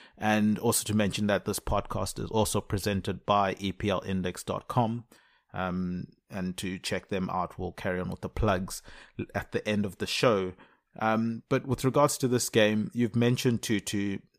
and also to mention that this podcast is also presented by eplindex.com um and to check them out we'll carry on with the plugs at the end of the show um but with regards to this game you've mentioned to to